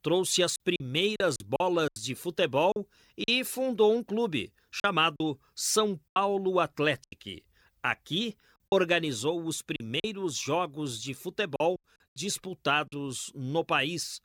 trouxe as primeiras bolas de futebol e fundou um clube, chamado São Paulo Athletic. Aqui, organizou os primeiros jogos de futebol disputados no país.